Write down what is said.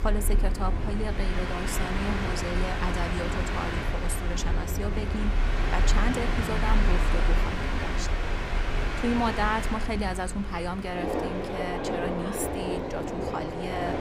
خالص کتاب های غیر داستانی حوزه ادبیات و تاریخ و استور شناسی رو بگیم و چند اپیزود گفتگو خواهیم داشت توی این مدت ما خیلی از ازتون پیام گرفتیم که چرا نیستید جاتون خالیه